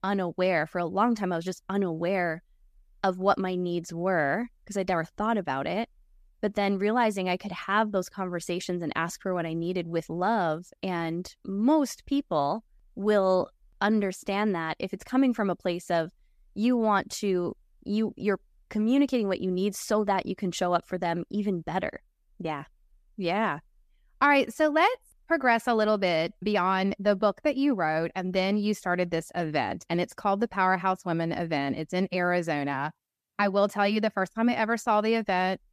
unaware for a long time i was just unaware of what my needs were because i'd never thought about it but then realizing i could have those conversations and ask for what i needed with love and most people will understand that if it's coming from a place of you want to you you're Communicating what you need so that you can show up for them even better. Yeah. Yeah. All right. So let's progress a little bit beyond the book that you wrote. And then you started this event, and it's called the Powerhouse Women event. It's in Arizona. I will tell you, the first time I ever saw the event,